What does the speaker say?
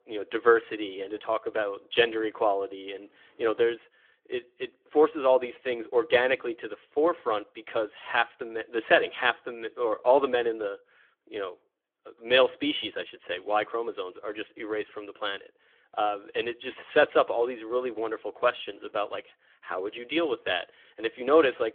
you know diversity and to talk about gender equality and you know there's it, it forces all these things organically to the forefront because half the men, the setting, half the or all the men in the you know male species, I should say, Y chromosomes are just erased from the planet uh, and it just sets up all these really wonderful questions about like how would you deal with that? And if you notice